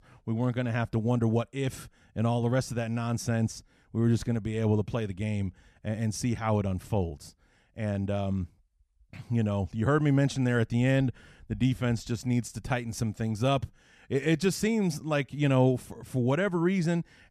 We weren't going to have to wonder what if and all the rest of that nonsense. We were just going to be able to play the game and, and see how it unfolds. And, um, you know, you heard me mention there at the end, the defense just needs to tighten some things up. It, it just seems like, you know, for, for whatever reason,